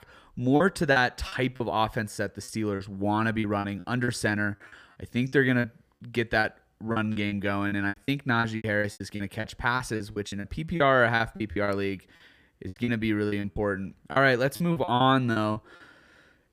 more to that type of offense that the Steelers want to be running under center. I think they're going to get that run game going, and I think Najee Harris is going to catch passes, which in a PPR or a half PPR league. It's going to be really important. All right, let's move on, though.